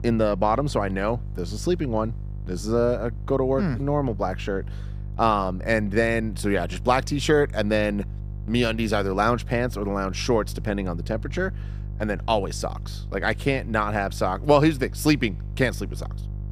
in the bottom, so I know this is a sleeping one. This is a, a go to work hmm. normal black shirt. Um, and then, so yeah, just black t shirt, and then me undies either lounge pants or the lounge shorts depending on the temperature and then always socks like i can't not have socks well here's the thing sleeping can't sleep with socks